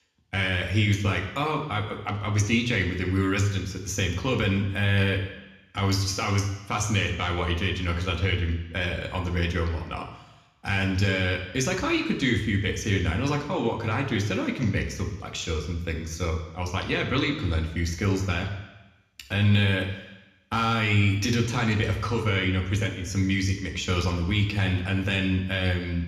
Uh, he was like, Oh, I, I, I was DJing with him. We were residents at the same club. And uh, I was just, I was fascinated by what he did, you know, because I'd heard him uh, on the radio and whatnot. And uh, he's like, Oh, you could do a few bits here and there. And I was like, Oh, what could I do? He said, Oh, you can mix some like shows and things. So I was like, Yeah, brilliant. Can learn a few skills there. And uh, I did a tiny bit of cover, you know, presenting some music mix shows on the weekend, and then um,